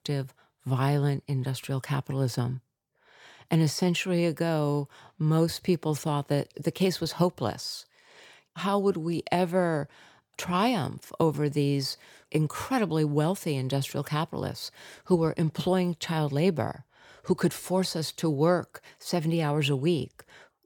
violent industrial capitalism. And a century ago, most people thought that the case was hopeless. How would we ever triumph over these incredibly wealthy industrial capitalists who were employing child labor, who could force us to work 70 hours a week?